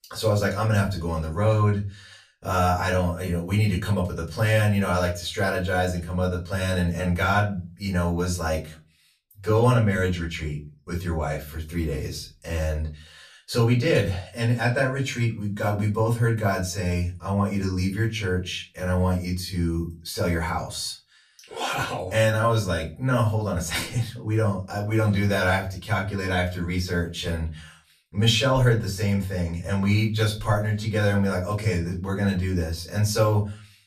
So I was like, I'm going to have to go on the road. Uh, I don't, you know, we need to come up with a plan. You know, I like to strategize and come up with a plan. And, and God, you know, was like, go on a marriage retreat with your wife for three days and so we did and at that retreat we got we both heard god say i want you to leave your church and i want you to sell your house wow and i was like no hold on a second we don't I, we don't do that i have to calculate i have to research and michelle heard the same thing and we just partnered together and we we're like okay th- we're gonna do this and so uh